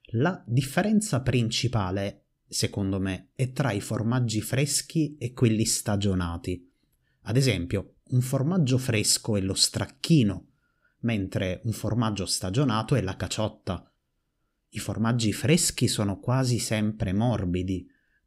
La differenza principale, secondo me, è tra i formaggi freschi e quelli stagionati. Ad esempio, un formaggio fresco è lo stracchino, mentre un formaggio stagionato è la caciotta. I formaggi freschi sono quasi sempre morbidi,